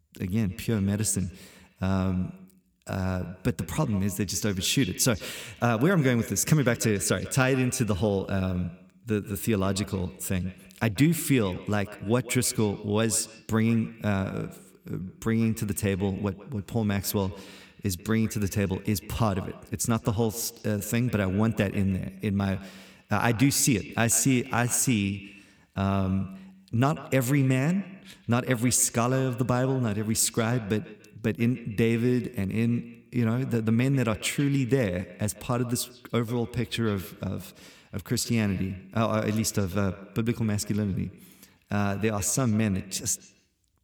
again, pure medicine. Um, uh, but the problem is they just overshoot it. So, uh, where I'm going with this, coming back to, sorry, tie it into the whole um, the, the theological thing. I do feel like what Driscoll was. Bringing, uh, bringing to the table what what Paul Maxwell is bringing to the table is part of it. It's not the whole uh, thing, but I want that in there. In my, uh, I do see it. I see. I see. Um, not every man, not every scholar of the Bible, not every scribe, but but in David and in you know the, the men that are truly there as part of this overall picture of of, of Christianity, or at least of uh, biblical masculinity, uh, there are some men that just.